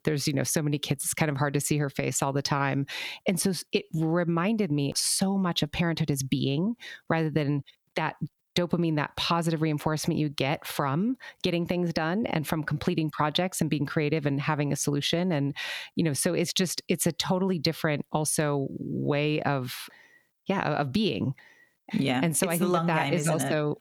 there's you know so many kids it's kind of hard to see her face all the time and so it reminded me so much of parenthood as being rather than that dopamine that positive reinforcement you get from getting things done and from completing projects and being creative and having a solution and you know so it's just it's a totally different also way of yeah of being yeah and so it's I think that game, is also it?